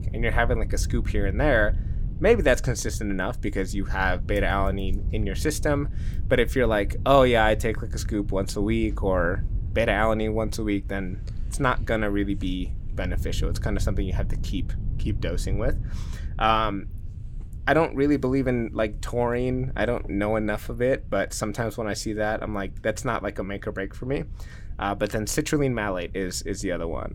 and you're having like a scoop here and there. Maybe that's consistent enough because you have beta alanine in your system. But if you're like, oh yeah, I take like a scoop once a week or beta alanine once a week, then it's not gonna really be beneficial. It's kind of something you have to keep keep dosing with. Um, I don't really believe in like taurine. I don't know enough of it. But sometimes when I see that, I'm like, that's not like a make or break for me. Uh, but then citrulline malate is is the other